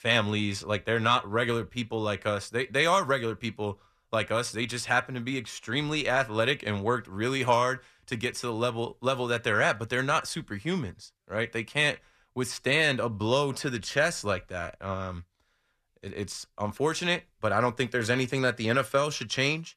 families, like they're not regular people like us. They they are regular people like us. They just happen to be extremely athletic and worked really hard to get to the level level that they're at. But they're not superhumans, right? They can't. Withstand a blow to the chest like that. Um, it, it's unfortunate, but I don't think there's anything that the NFL should change.